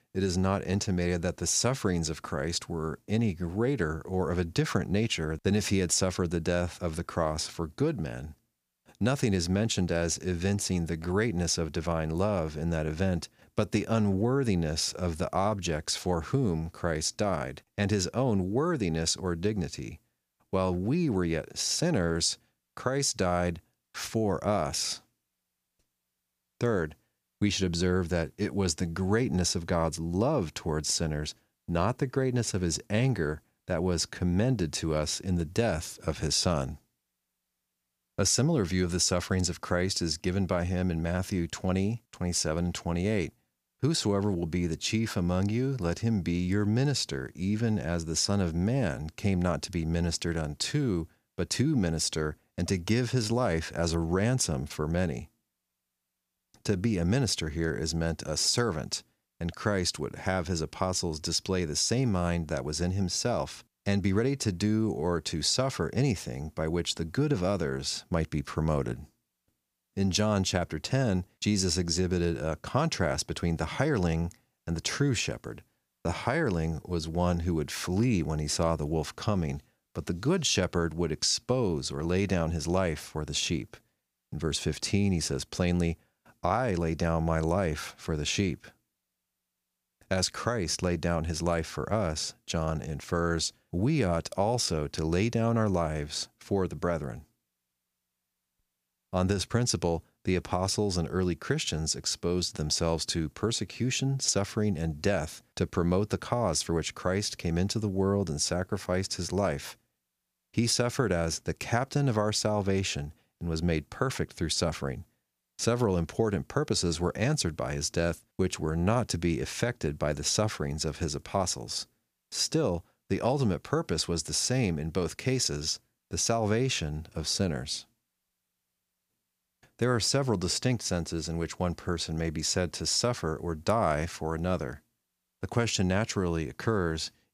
it is not intimated that the sufferings of Christ were any greater or of a different nature than if he had suffered the death of the cross for good men Nothing is mentioned as evincing the greatness of divine love in that event but the unworthiness of the objects for whom Christ died and his own worthiness or dignity while we were yet sinners, Christ died for us. Third, we should observe that it was the greatness of God's love towards sinners, not the greatness of his anger that was commended to us in the death of his Son. A similar view of the sufferings of Christ is given by him in Matthew twenty, twenty seven and twenty eight. Whosoever will be the chief among you, let him be your minister, even as the Son of Man came not to be ministered unto, but to minister, and to give his life as a ransom for many. To be a minister here is meant a servant, and Christ would have his apostles display the same mind that was in himself, and be ready to do or to suffer anything by which the good of others might be promoted. In John chapter 10, Jesus exhibited a contrast between the hireling and the true shepherd. The hireling was one who would flee when he saw the wolf coming, but the good shepherd would expose or lay down his life for the sheep. In verse 15, he says plainly, I lay down my life for the sheep. As Christ laid down his life for us, John infers, we ought also to lay down our lives for the brethren. On this principle, the apostles and early Christians exposed themselves to persecution, suffering, and death to promote the cause for which Christ came into the world and sacrificed his life. He suffered as the captain of our salvation and was made perfect through suffering. Several important purposes were answered by his death, which were not to be effected by the sufferings of his apostles. Still, the ultimate purpose was the same in both cases the salvation of sinners. There are several distinct senses in which one person may be said to suffer or die for another. The question naturally occurs